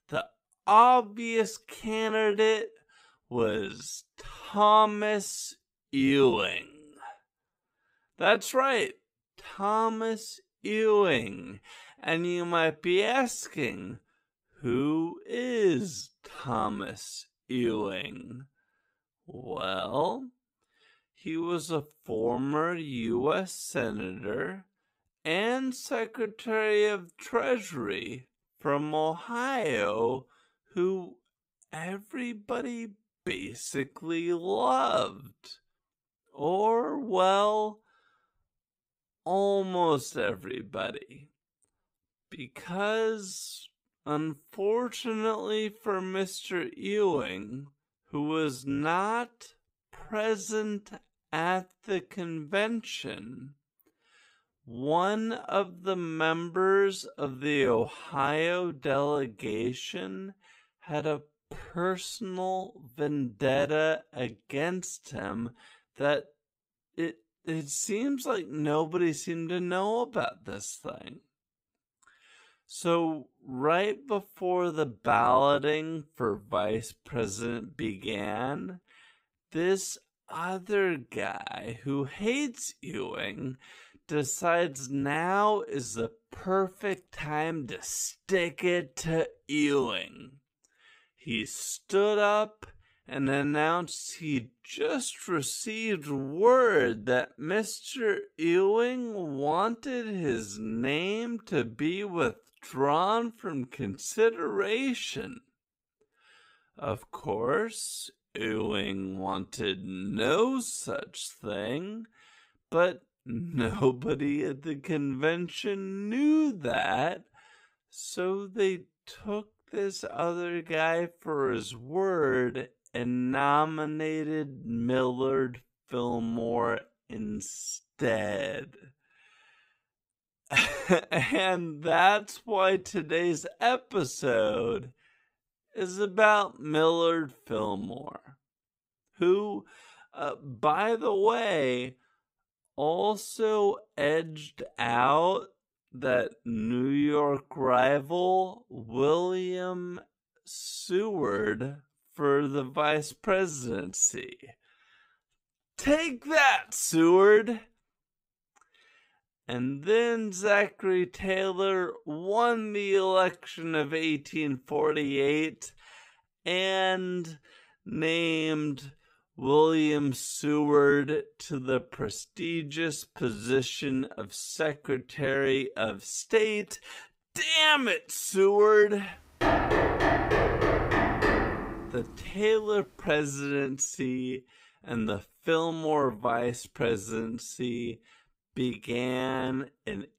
the obvious candidate was Thomas Ewing. That's right, Thomas Ewing. And you might be asking, who is Thomas Ewing? Well, he was a former U.S. Senator and Secretary of Treasury from Ohio who everybody basically loved. Or, well, almost everybody. Because, unfortunately for Mr. Ewing, who was not present at the convention, one of the members of the Ohio delegation had a personal vendetta against him that it, it seems like nobody seemed to know about this thing, so right before the balloting for vice president began, this other guy who hates Ewing decides now is the perfect time to stick it to Ewing. He stood up and announced he just received word that Mister Ewing wanted his name to be withdrawn from consideration. Of course, Ewing wanted no such thing, but nobody at the convention knew that, so they took this other guy for his word and nominated Millard Fillmore instead. and that's why today's episode is about Millard Fillmore, who, uh, by the way, also edged out that New York rival, William Seward, for the vice presidency. Take that, Seward! And then Zachary Taylor won the election of 1848 and named William Seward to the prestigious position of Secretary of State. Damn it, Seward! The Taylor presidency and the Fillmore vice presidency began in